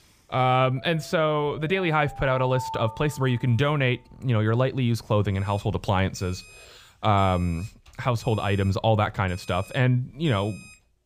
um, and so the daily hive put out a list of places where you can donate you know your lightly used clothing and household appliances um, Household items, all that kind of stuff. And, you know,